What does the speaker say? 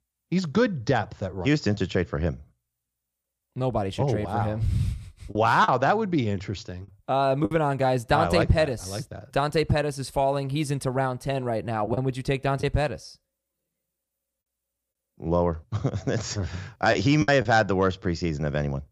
He's good depth at running. Houston should trade for him. Nobody should oh, trade wow. for him. wow, that would be interesting. Uh, moving on, guys. Dante I like Pettis. That. I like that. Dante Pettis is falling. He's into round 10 right now. When would you take Dante Pettis? Lower. <It's>, I, he might have had the worst preseason of anyone.